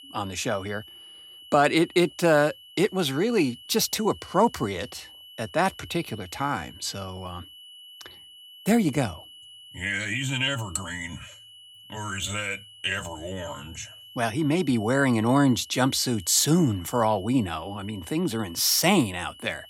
on the show here, but it it uh, it was really just too appropriate at that particular time, so. Uh, there you go. Yeah, he's an evergreen. Or is that ever orange? Well, he may be wearing an orange jumpsuit soon, for all we know. I mean, things are insane out there.